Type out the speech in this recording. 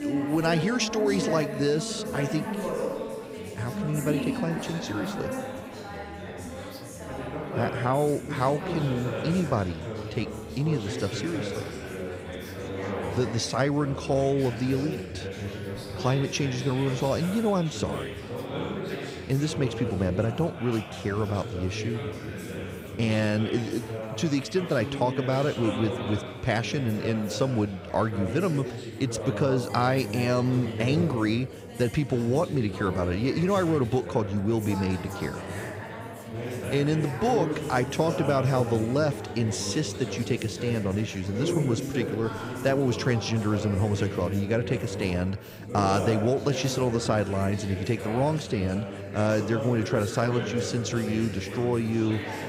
when I hear stories like this, I think, how can anybody take climate change seriously? How, how can anybody take any of this stuff seriously? The, the siren call of the elite climate change is going to ruin us all. And you know, I'm sorry and this makes people mad, but I don't really care about the issue. And to the extent that I talk about it with, with, with passion and, and some would argue venom, it's because I am angry that people want me to care about it. You know, I wrote a book called you will be made to care. And in the book, I talked about how the left insists that you take a stand on issues. And this one was particular. That one was transgenderism and homosexuality. You got to take a stand. Uh, They won't let you sit on the sidelines. And if you take the wrong stand, uh, they're going to try to silence you, censor you, destroy you.